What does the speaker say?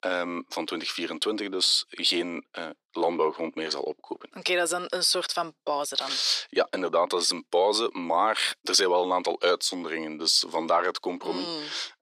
Um, van 2024, dus geen uh, landbouwgrond meer zal opkopen. Oké, okay, dat is dan een soort van pauze dan? Ja, inderdaad, dat is een pauze. Maar er zijn wel een aantal uitzonderingen. Dus vandaar het compromis. Mm.